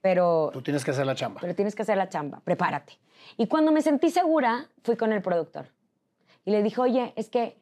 pero. Tú tienes que hacer la chamba. Pero tienes que hacer la chamba. Prepárate. Y cuando me sentí segura, fui con el productor. Y le dijo, oye, es que,